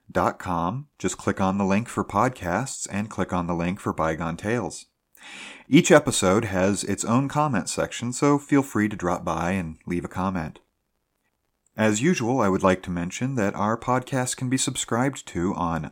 Just click on the link for podcasts and click on the link for bygone tales. Each episode has its own comment section, so feel free to drop by and leave a comment. As usual, I would like to mention that our podcast can be subscribed to on